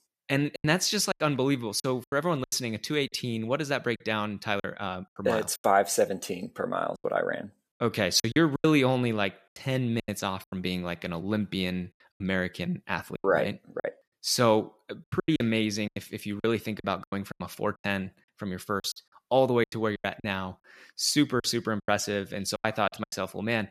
Mm-hmm. And that's just like unbelievable. So for everyone listening, a 218, what does that break down, Tyler, uh, per mile? It's 517 per mile is what I ran. Okay so you're really only like 10 minutes off from being like an Olympian American athlete right right, right. so pretty amazing if if you really think about going from a 410 from your first all the way to where you're at now super super impressive and so I thought to myself well man